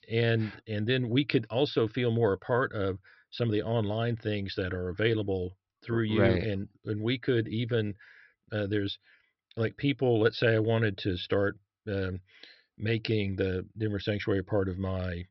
and and then we could also feel more a part of some of the online things that are available through you, and and we could even uh, there's like people. Let's say I wanted to start. Uh, making the Denver Sanctuary part of my